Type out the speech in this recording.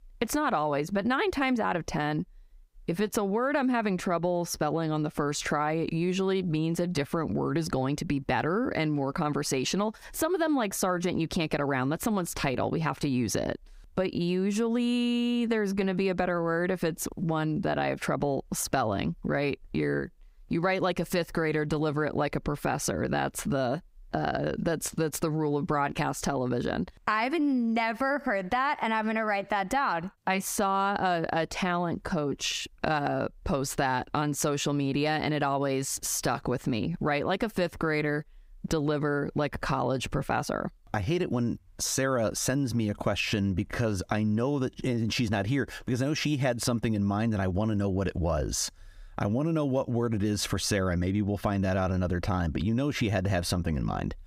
it's not always but nine times out of ten if it's a word i'm having trouble spelling on the first try it usually means a different word is going to be better and more conversational some of them like sergeant you can't get around that's someone's title we have to use it but usually there's going to be a better word if it's one that i have trouble spelling right you're you write like a fifth grader, deliver it like a professor. That's the uh, that's that's the rule of broadcast television. I've never heard that, and I'm going to write that down. I saw a, a talent coach uh, post that on social media, and it always stuck with me. Write like a fifth grader, deliver like a college professor. I hate it when Sarah sends me a question because I know that and she's not here because I know she had something in mind and I want to know what it was. I want to know what word it is for Sarah. Maybe we'll find that out another time, but you know, she had to have something in mind.